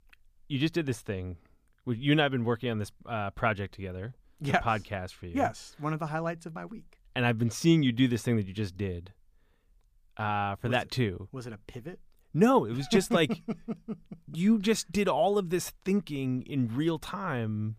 you just did this thing. You and I have been working on this uh, project together. Yes, podcast for you. Yes, one of the highlights of my week. And I've been seeing you do this thing that you just did. Uh, for was that it, too. Was it a pivot? No, it was just like you just did all of this thinking in real time